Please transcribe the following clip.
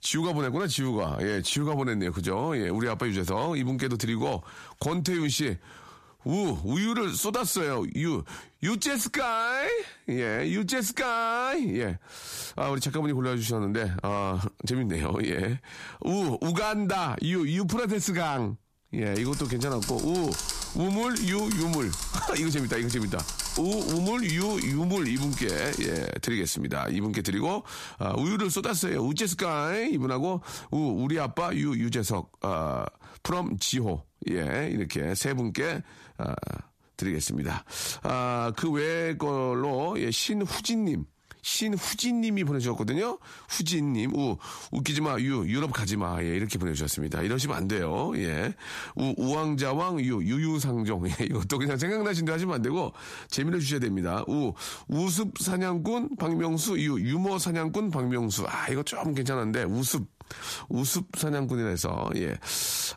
지우가 보냈구나 지우가 예 지우가 보냈네요 그죠 예 우리 아빠 유재석 이분께도 드리고 권태윤 씨우 우유를 쏟았어요 유 유재스카이 예 유재스카이 예. 아, 우리 작가분이 골라 주셨는데. 아, 어, 재밌네요. 예. 우, 우간다. 유 유프라테스 강. 예, 이것도 괜찮았고. 우, 우물 유 유물. 이거 재밌다. 이거 재밌다. 우, 우물 유 유물 이분께 예, 드리겠습니다. 이분께 드리고 아, 우유를 쏟았어요. 우제스카이 이분하고 우, 우리 아빠 유 유재석. 아, 프롬 지호. 예, 이렇게 세 분께 아, 드리겠습니다. 아, 그외걸로 예, 신후진 님 신후진님이 보내주셨거든요. 후진님 우, 웃기지 마, 유, 유럽 가지 마. 예, 이렇게 보내주셨습니다. 이러시면 안 돼요. 예. 우, 우왕좌왕 유, 유유상종. 예, 이것도 그냥 생각나신 대 하시면 안 되고, 재미를 주셔야 됩니다. 우, 우습사냥꾼 박명수, 유, 유머사냥꾼 박명수. 아, 이거 좀 괜찮은데, 우습, 우습사냥꾼이라서, 예.